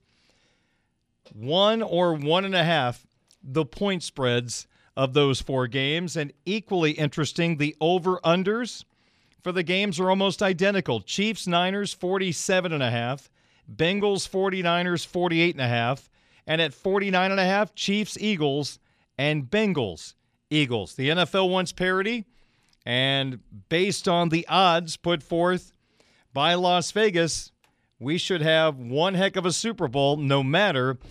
one or one and a half, the point spreads of those four games. And equally interesting, the over unders for the games are almost identical Chiefs, Niners, 47 and a half. Bengals, 49ers, 48 and a half, and at 49 and a half, Chiefs, Eagles, and Bengals, Eagles. The NFL wants parity, and based on the odds put forth by Las Vegas, we should have one heck of a Super Bowl, no matter